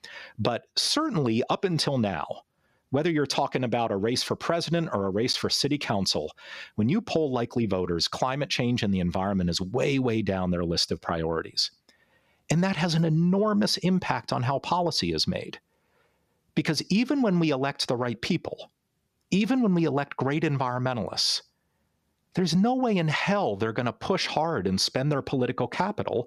But certainly, up until now, whether you're talking about a race for president or a race for city council, when you poll likely voters, climate change and the environment is way, way down their list of priorities and that has an enormous impact on how policy is made because even when we elect the right people even when we elect great environmentalists there's no way in hell they're going to push hard and spend their political capital